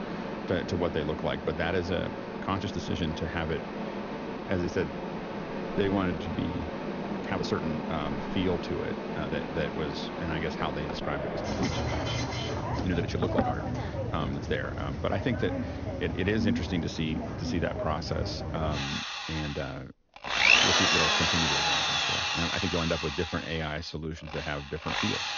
to to what they look like. But that is a conscious decision to have it. As I said, they wanted to be have a certain um, feel to it uh, that that was and i guess how they described it was pleasing you know that it should look like art um, that's there um, but i think that it, it is interesting to see to see that process um, and uh, uh, we'll see it'll continue to evolve i'm sure and I, I think you'll end up with different ai solutions that have different feels